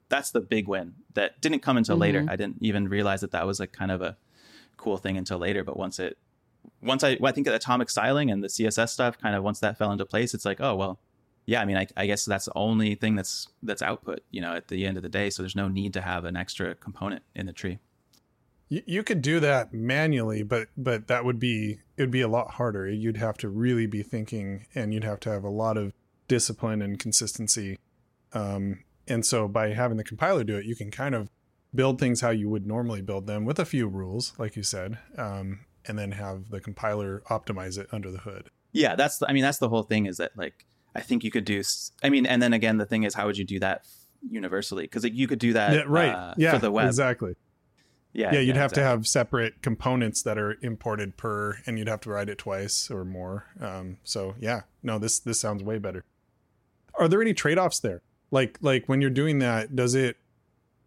that's the big win that didn't come until mm-hmm. later. I didn't even realize that that was like kind of a cool thing until later. But once it once I, well, I think of atomic styling and the CSS stuff kind of once that fell into place, it's like, oh, well, yeah, I mean, I, I guess that's the only thing that's that's output, you know, at the end of the day. So there's no need to have an extra component in the tree. You could do that manually, but, but that would be, it'd be a lot harder. You'd have to really be thinking and you'd have to have a lot of discipline and consistency. Um, and so by having the compiler do it, you can kind of build things how you would normally build them with a few rules, like you said, um, and then have the compiler optimize it under the hood. Yeah. That's the, I mean, that's the whole thing is that like, I think you could do, I mean, and then again, the thing is, how would you do that universally? Cause like, you could do that yeah, right. uh, yeah. for the web. Exactly. Yeah, yeah. You'd yeah, have exactly. to have separate components that are imported per, and you'd have to write it twice or more. Um, so, yeah. No. This this sounds way better. Are there any trade offs there? Like, like when you're doing that, does it?